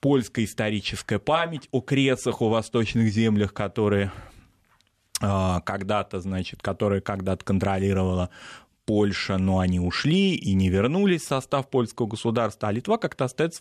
польская историческая память о кресах, о восточных землях, которые когда-то, значит, которая когда-то контролировала Польша, но они ушли и не вернулись в состав польского государства, а Литва как-то остается